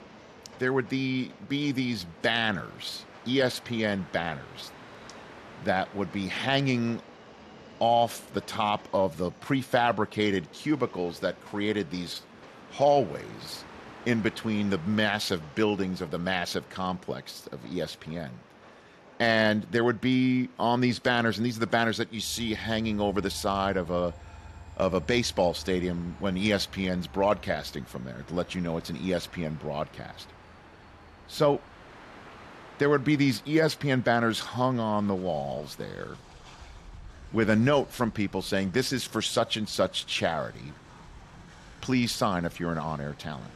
there would be, be these banners—ESPN banners. ESPN banners that would be hanging off the top of the prefabricated cubicles that created these hallways in between the massive buildings of the massive complex of ESPN and there would be on these banners and these are the banners that you see hanging over the side of a of a baseball stadium when ESPN's broadcasting from there to let you know it's an ESPN broadcast so there would be these ESPN banners hung on the walls there with a note from people saying, This is for such and such charity. Please sign if you're an on air